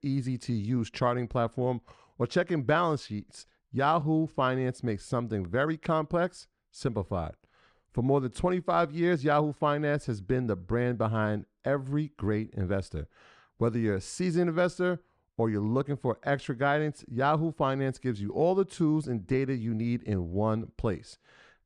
easy to use charting platform, or checking balance sheets, Yahoo Finance makes something very complex, simplified. For more than 25 years, Yahoo Finance has been the brand behind every great investor. Whether you're a seasoned investor or you're looking for extra guidance, Yahoo Finance gives you all the tools and data you need in one place.